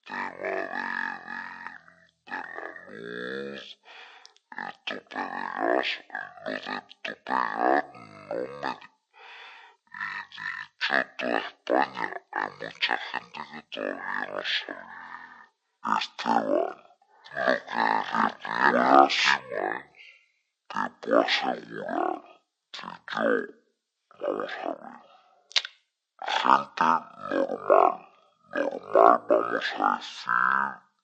tema de, de, de la luz, el tope de gas, lo del tope de gas, no me. Y dicho toda España, hay mucha gente que todavía no sabe. Esteban, lo que le viene puedas, encima, ¿eh? Te puedo asegurar que yo, vamos a ver. Gente normal, normal, vamos a decir,